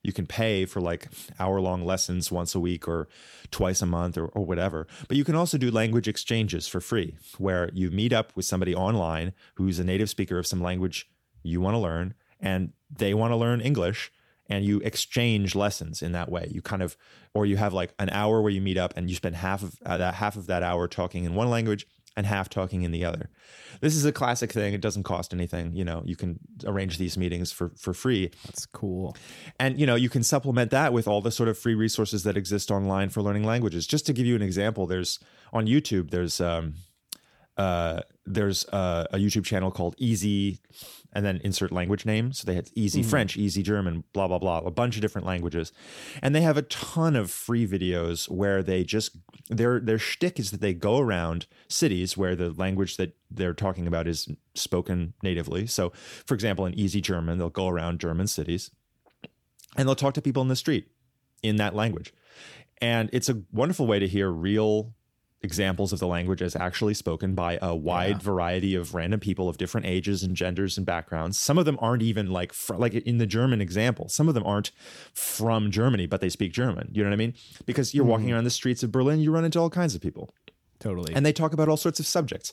you can pay for like hour-long lessons once a week or twice a month or, or whatever but you can also do language exchanges for free where you meet up with somebody online who's a native speaker of some language you want to learn and they want to learn english and you exchange lessons in that way you kind of or you have like an hour where you meet up and you spend half of that half of that hour talking in one language and half talking in the other. This is a classic thing, it doesn't cost anything, you know. You can arrange these meetings for for free. That's cool. And you know, you can supplement that with all the sort of free resources that exist online for learning languages. Just to give you an example, there's on YouTube there's um uh, there's a, a YouTube channel called Easy, and then insert language name. So they had Easy mm. French, Easy German, blah blah blah, a bunch of different languages, and they have a ton of free videos where they just their their shtick is that they go around cities where the language that they're talking about is spoken natively. So, for example, in Easy German, they'll go around German cities and they'll talk to people in the street in that language, and it's a wonderful way to hear real. Examples of the languages actually spoken by a wide yeah. variety of random people of different ages and genders and backgrounds. Some of them aren't even like fr- like in the German example. Some of them aren't from Germany, but they speak German. You know what I mean? Because you're mm-hmm. walking around the streets of Berlin, you run into all kinds of people. Totally, and they talk about all sorts of subjects,